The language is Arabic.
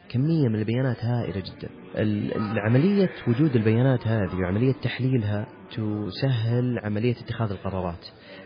كميه من البيانات هائله جدا العمليه وجود البيانات هذه وعمليه تحليلها تسهل عملية اتخاذ القرارات